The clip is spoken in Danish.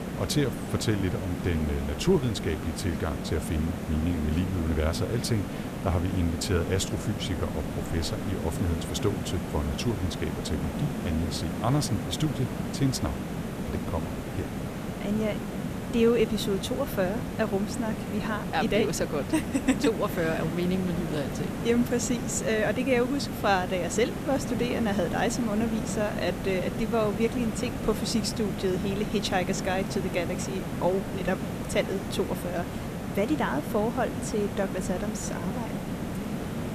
Og til at fortælle lidt om den naturvidenskabelige tilgang til at finde mening med livet, universet og alting, der har vi inviteret astrofysiker og professor i offentlighedens forståelse for naturvidenskab og teknologi, Anja C. Andersen, i studiet til en snak, og den kommer her. Anja, det er jo episode 42 af Rumsnak, vi har Jamen, i dag. det er jo så godt. 42 er jo meningen med livet og alting. Jamen præcis. Og det kan jeg jo huske fra, da jeg selv var studerende og havde dig som underviser, at, at det var jo virkelig en ting på fysikstudiet, hele Hitchhiker's Guide to the Galaxy og netop tallet 42. Hvad er dit eget forhold til Douglas Adams arbejde?